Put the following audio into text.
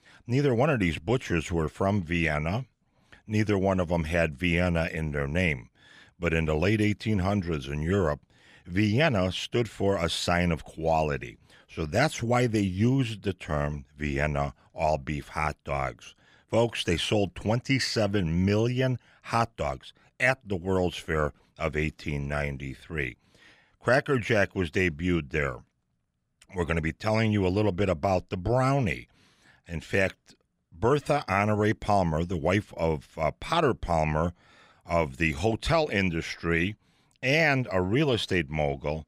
Neither one of these butchers were from Vienna. Neither one of them had Vienna in their name. But in the late 1800s in Europe, Vienna stood for a sign of quality. So that's why they used the term Vienna, all beef hot dogs. Folks, they sold 27 million hot dogs at the World's Fair of 1893. Cracker Jack was debuted there. We're going to be telling you a little bit about the brownie. In fact, Bertha Honoré Palmer, the wife of uh, Potter Palmer, of the hotel industry and a real estate mogul